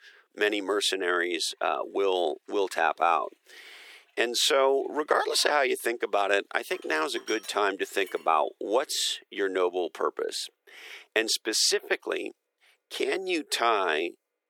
many mercenaries uh, will will tap out. And so, regardless of how you think about it, I think now is a good time to think about what's your noble purpose, and specifically, can you tie.